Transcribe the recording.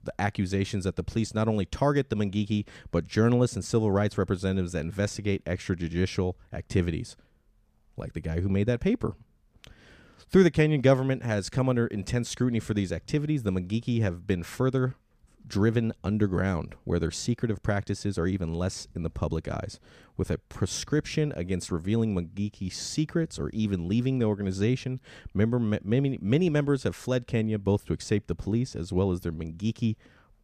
the accusations that the police not only target the Mungiki but journalists and civil rights representatives that investigate extrajudicial activities, like the guy who made that paper. Through the Kenyan government has come under intense scrutiny for these activities. The Mungiki have been further. Driven underground, where their secretive practices are even less in the public eyes. With a prescription against revealing Mangeeki secrets or even leaving the organization, member, ma- many, many members have fled Kenya both to escape the police as well as their Mangeeki